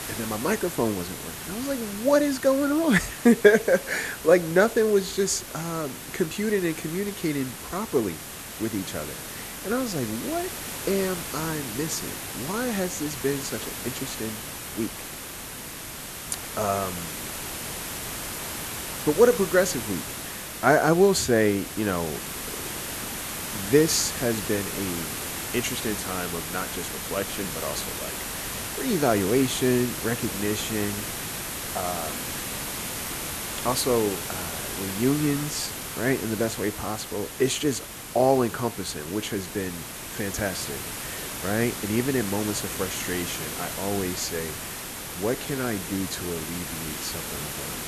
And then my microphone wasn't working. I was like, "What is going on?" like nothing was just um, computing and communicating properly with each other. And I was like, "What am I missing? Why has this been such an interesting week?" Um. But what a progressive week! I, I will say, you know, this has been a interesting time of not just reflection, but also like reevaluation, recognition, um, also uh, reunions, right? In the best way possible. It's just all encompassing, which has been fantastic, right? And even in moments of frustration, I always say. What can I do to alleviate something of what I'm